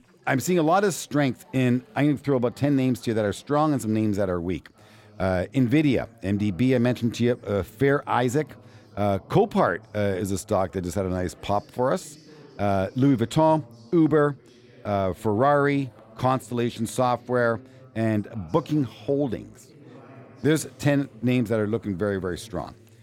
I'm seeing a lot of strength in, I'm going to throw about 10 names to you that are strong and some names that are weak. Uh, Nvidia, MDB, I mentioned to you, uh, Fair Isaac, uh, Copart uh, is a stock that just had a nice pop for us, uh, Louis Vuitton, Uber, uh, Ferrari, Constellation Software. And booking holdings. There's 10 names that are looking very, very strong.